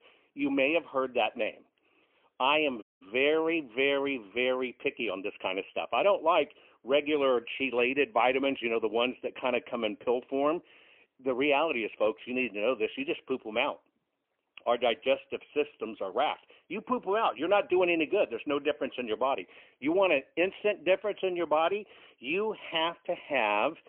You may have heard that name. I am very, very, very picky on this kind of stuff. I don't like regular chelated vitamins, you know, the ones that kind of come in pill form. The reality is, folks, you need to know this. You just poop them out. Our digestive systems are racked. You poop them out, you're not doing any good. There's no difference in your body. You want an instant difference in your body? You have to have